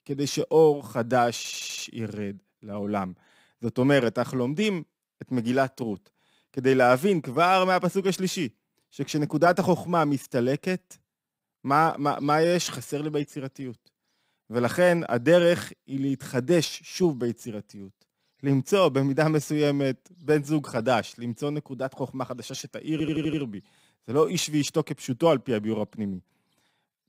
כדי שאור חדש ירד, לעולם. זאת אומרת, אנחנו לומדים את מגילת רות, כדי להבין כבר מהפסוק השלישי, שכשנקודת החוכמה מסתלקת, מה, מה, מה יש חסר לי ביצירתיות. ולכן הדרך היא להתחדש שוב ביצירתיות. למצוא במידה מסוימת בן זוג חדש, למצוא נקודת חוכמה חדשה שתאיר בי, זה לא איש ואשתו כפשוטו על פי הביור הפנימי.